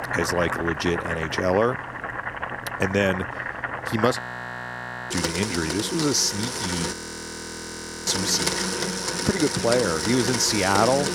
as like a legit NHLer. And then he must due to injury. This was a sneaky Soucy. It's a pretty good player. He was in Seattle.